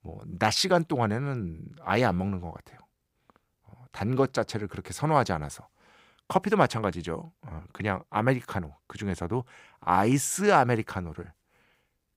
낮 시간 동안에는 아예 안 먹는 것 같아요. 어, 단것 자체를 그렇게 선호하지 않아서 커피도 마찬가지죠. 어, 그냥 아메리카노. 그중에서도 아이스 아메리카노를